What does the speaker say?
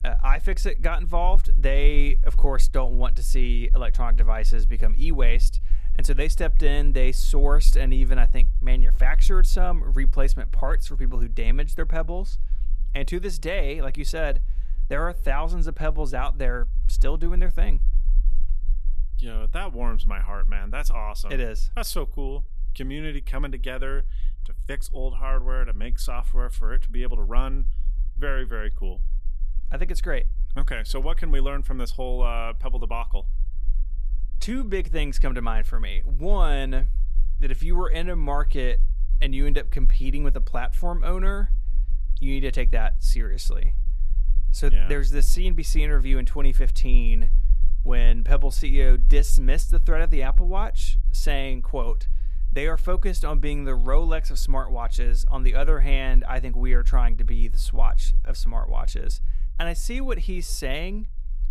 Uh, iFixit got involved. They, of course, don't want to see electronic devices become e waste. And so they stepped in, they sourced, and even I think manufactured some replacement parts for people who damaged their pebbles. And to this day, like you said, there are thousands of pebbles out there still doing their thing. You, yeah, that warms my heart, man. That's awesome. It is. That's so cool. Community coming together to fix old hardware, to make software for it to be able to run. Very, very cool. I think it's great. Okay, so what can we learn from this whole uh, pebble debacle? Two big things come to mind for me. One, that if you were in a market and you end up competing with a platform owner, you need to take that seriously. So yeah. there's this CNBC interview in twenty fifteen when Pebble CEO dismissed the threat of the Apple Watch, saying, quote, they are focused on being the Rolex of smartwatches. On the other hand, I think we are trying to be the swatch of smartwatches. And I see what he's saying,